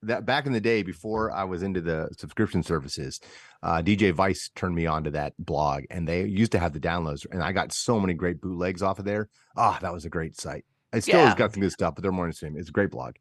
That Back in the day, before I was into the subscription services, uh, DJ Vice turned me on to that blog, and they used to have the downloads, and I got so many great bootlegs off of there. Ah, oh, that was a great site. I still yeah. got some good stuff, but they're more interesting. It's a great blog.